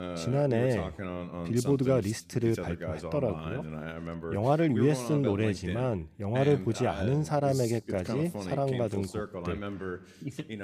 지난해 빌보드가 리스트를 발표했더라고요. 영화를 위해 쓴 노래지만 영화를 보지 않은 사람에게까지 사랑받은 곡들,